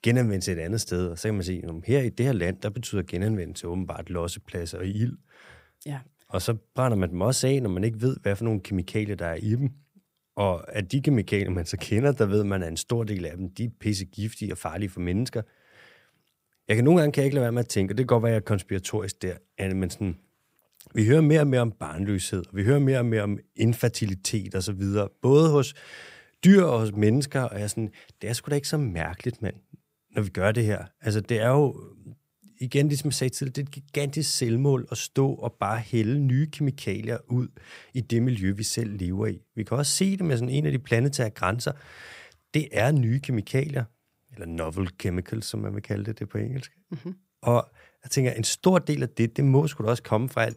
genanvendelse et andet sted, og så kan man sige, at her i det her land, der betyder genanvendelse åbenbart lossepladser og ild. Ja. Og så brænder man dem også af, når man ikke ved, hvad for nogle kemikalier, der er i dem. Og af de kemikalier, man så kender, der ved at man, at en stor del af dem, de er pisse giftige og farlige for mennesker. Jeg kan nogle gange kan ikke lade være med at tænke, og det går godt jeg er konspiratorisk der, Anne, men sådan, vi hører mere og mere om barnløshed, og vi hører mere og mere om infertilitet og så videre, både hos dyr og hos mennesker, og jeg er sådan, det er sgu da ikke så mærkeligt, mand, når vi gør det her. Altså, det er jo, Igen, ligesom jeg sagde tidligere, det er et gigantisk selvmål at stå og bare hælde nye kemikalier ud i det miljø, vi selv lever i. Vi kan også se det med sådan en af de planetære grænser. Det er nye kemikalier, eller novel chemicals, som man vil kalde det, det på engelsk. Mm-hmm. Og jeg tænker, en stor del af det, det må også komme fra alt